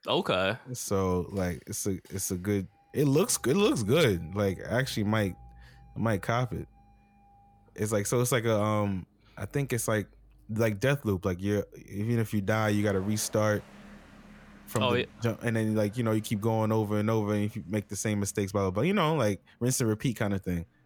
Okay. So like it's a it's a good it looks it looks good. Like I actually might I might cop it. It's like so it's like a um I think it's like like Loop. Like you're even if you die, you gotta restart. From oh, the, yeah. And then, like, you know, you keep going over and over and you make the same mistakes, but you know, like rinse and repeat kind of thing.